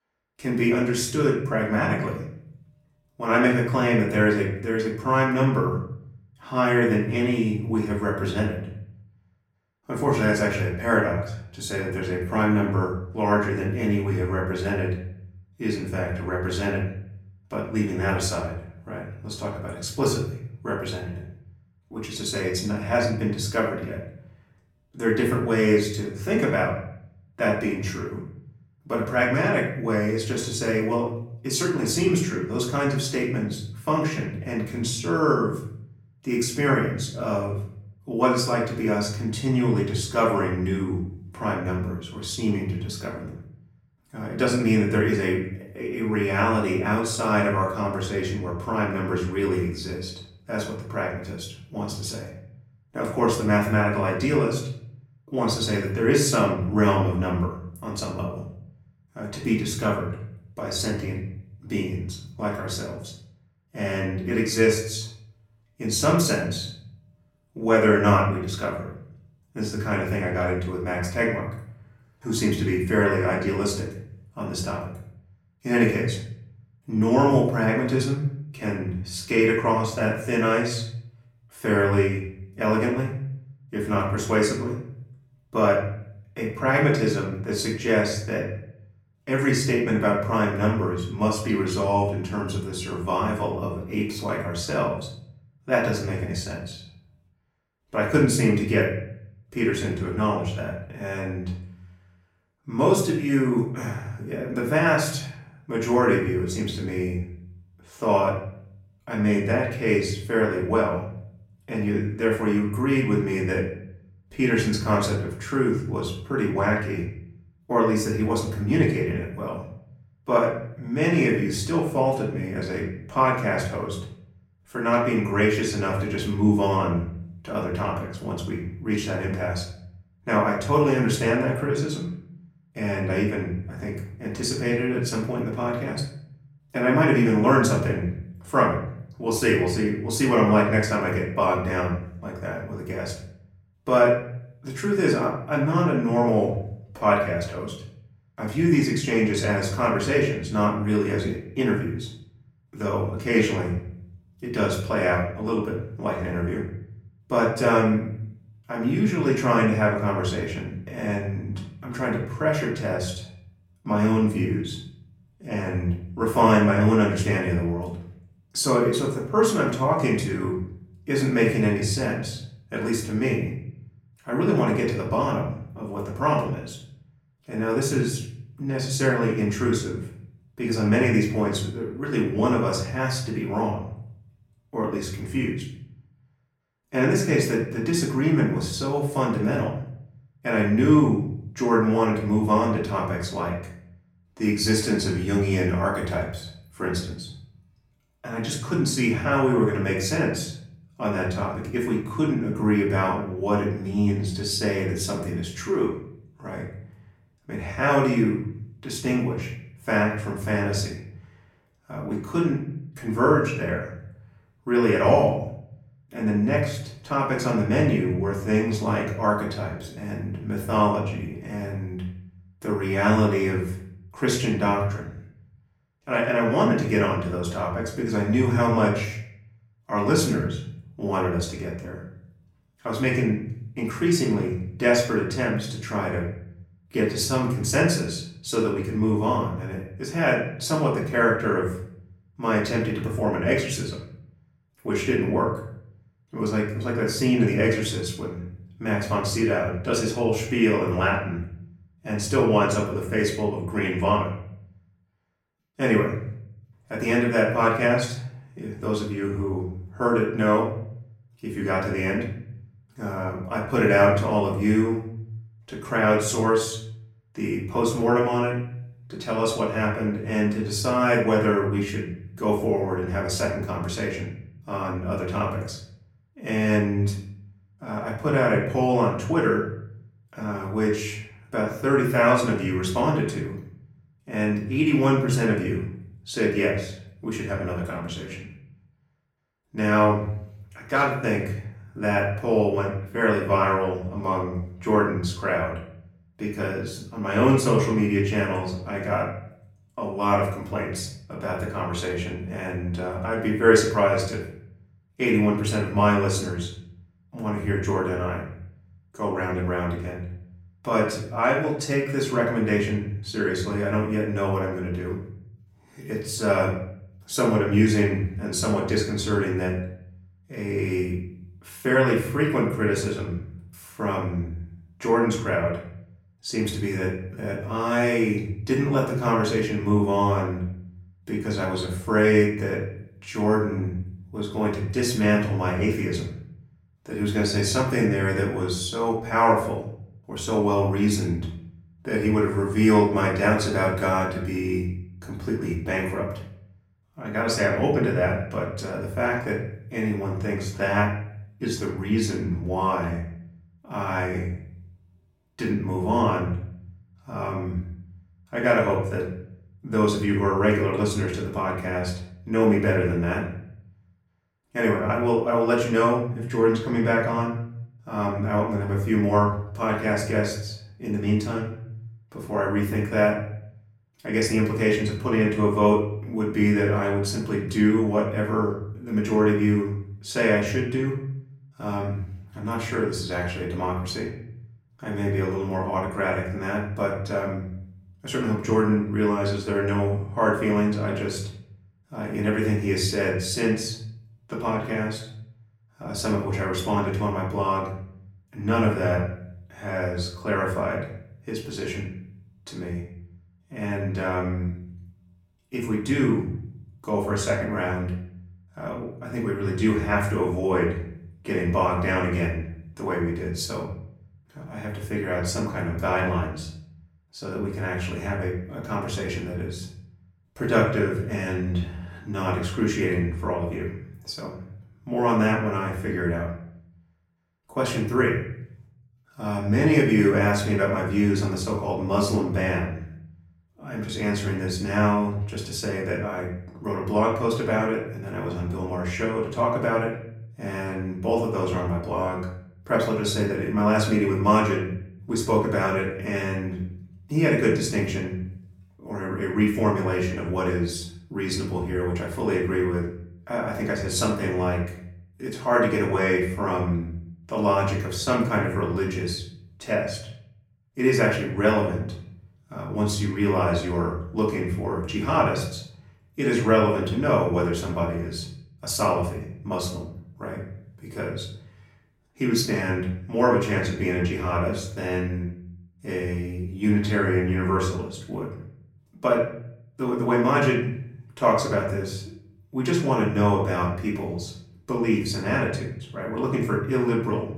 can be understood pragmatically. When I make a claim that there is a, there is a prime number, higher than any we have represented unfortunately that's actually a paradox to say that there's a prime number larger than any we have represented is in fact to represent it but leaving that aside right let's talk about explicitly representing it which is to say it n- hasn't been discovered yet there are different ways to think about that being true but a pragmatic way is just to say well it certainly seems true those kinds of statements function and conserve the experience of what it's like to be us continually discovering new prime numbers or seeming to discover them. Uh, it doesn't mean that there is a, a reality outside of our conversation where prime numbers really exist. That's what the pragmatist wants to say. Now, of course, the mathematical idealist wants to say that there is some realm of number on some level uh, to be discovered by sentient beings like ourselves, and it exists. In some sense, whether or not we discover it. This is the kind of thing I got into with Max Tegmark, who seems to be fairly idealistic on this topic. In any case, normal pragmatism can skate across that thin ice fairly elegantly, if not persuasively. But a pragmatism that suggests that every statement about prime numbers must be resolved in terms of the survival of apes like ourselves. That doesn't make any sense. But I couldn't seem to get Peterson to acknowledge that. And most of you, the vast majority of you, it seems to me, thought I made that case fairly well. And you, therefore, you agreed with me that Peterson's concept of truth was pretty wacky, or at least that he wasn't communicating it well. But many of you still faulted me as a podcast host for not being gracious enough to just move on to other topics once we reach that impasse. now, i totally understand that criticism, and i even, i think, anticipated it at some point in the podcast, and i might have even learned something from it. we'll see. we'll see. we'll see what i'm like next time i get bogged down like that with a guest. but the truth is, I, i'm not a normal podcast host. i view these exchanges as conversations, not really as interviews, though occasionally. It does play out a little bit like an interview, but um, I'm usually trying to have a conversation, and I'm trying to pressure test my own views and refine my own understanding of the world. So, so if the person I'm talking to isn't making any sense, at least to me, I really want to get to the bottom of what the problem is. And now this is necessarily intrusive, because on many of these points, really one of us has to be wrong or at least confused and in this case that the disagreement was so fundamental and i knew jordan wanted to move on to topics like the existence of jungian archetypes for instance and i just couldn't see how we were going to make sense on that topic if we couldn't agree about what it means to say that something is true right i mean how do you distinguish fact from fantasy uh, we couldn't converge there Really, at all. And the next topics on the menu were things like archetypes and mythology and the reality of Christian doctrine. And I, and I wanted to get on to those topics because I knew how much our listeners wanted us to get there. I was making increasingly desperate attempts to try to get to some consensus so that we could move on. And it, this had somewhat the character of my attempting to perform an exorcism which didn't work. It was, like, it was like that scene in the exorcist when max von sydow does his whole spiel in latin and still winds up with a face full of green vomit. anyway, at the end of that podcast, those of you who heard it know, if you got to the end, uh, i put it out to all of you to crowdsource the postmortem on it, to tell us what happened and to decide whether we should go forward and have a second conversation. On other topics. And uh, I put out a poll on Twitter, uh, which about 30,000 of you responded to, and 81% of you said, yes, we should have another conversation. Now, I got to think that poll went fairly viral among Jordan's crowd because on my own social media channels, I got a lot of complaints about the conversation, and uh, I'd be very surprised if. 81% Eighty-one percent of my listeners want to hear Jordan and I go round and round again, but I will take this recommendation seriously. I don't yet know what I'm going to do. It's uh, somewhat amusing and somewhat disconcerting that a fairly frequent criticism from Jordan's crowd seems to be that that I didn't let the conversation move on because I was afraid that Jordan. Was going to dismantle my atheism, that he was going to say something there that was so powerful or so well reasoned that he would have revealed my doubts about God to be completely bankrupt. I got to say, I'm open to that, but uh, the fact that anyone thinks that is the reason why I didn't move on, um, I got to hope that those of you who are regular listeners to the podcast know me better than that. Anyway, I will I will let you know if Jordan's coming back on. Um, I'm gonna have a few more podcast guests in the meantime before I rethink that. I guess the implications of putting it to a vote would be that I would simply do whatever the majority of you say I should do. Um, I'm not sure this is actually a democracy. I may be a little more autocratic than that, but um, I certainly hope Jordan realizes there are no hard feelings. I just uh, in everything he has said since, the podcast, uh, some of which I responded to on my blog. None of that has clarified his position to me. And um, if we do go for a second round, uh, I think we really do have to avoid getting bogged down again the way we did. So I have to figure out some kind of guidelines so that we can actually have a, a conversation that is productive and not excruciating for all of you. So, more on that when I figure it out. Question three uh, Many of you asked me about my views on the so called Muslim ban. I'm just answering this now just to say that I wrote a blog post about it, and then I was on Bill Maher's show to talk about it. And both of those are on my blog. Perhaps I'll just say that in my last meeting with Majid, we spoke about it, and he had a good distinction or a, a reformulation of what is reasonable here, which I fully agree with. I think I said something like it's hard to get away from the logic of some kind of religious test. It is actually relevant uh, once you realize you're looking for jihadists. It is relevant to know whether somebody is a Salafi Muslim, right? Because he would stand more of a chance of being a jihadist than a Unitarian Universalist would. But the the way Majid talks about this. We just want to know about people's beliefs and attitudes, right? We're looking for illiberal